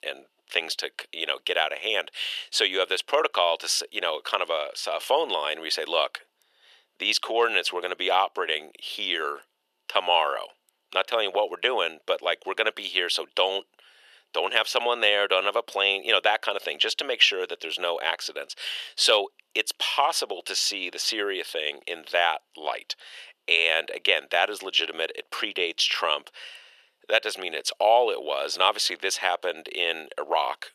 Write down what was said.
and things to you know get out of hand so you have this protocol to you know kind of a, a phone line where you say look these coordinates we're going to be operating here tomorrow not telling you what we're doing, but like we're going to be here, so don't don't have someone there, don't have a plane, you know that kind of thing, just to make sure that there's no accidents. So it's possible to see the Syria thing in that light, and again, that is legitimate. It predates Trump. That doesn't mean it's all it was, and obviously, this happened in Iraq